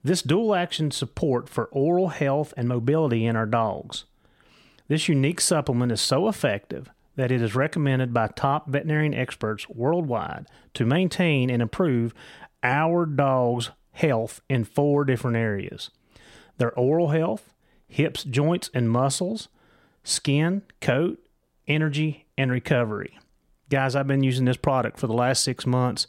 This dual action support for oral health and mobility in our dogs. This unique supplement is so effective that it is recommended by top veterinarian experts worldwide to maintain and improve our dog's health in four different areas. Their oral health, hips, joints, and muscles, Skin, coat, energy, and recovery. Guys, I've been using this product for the last six months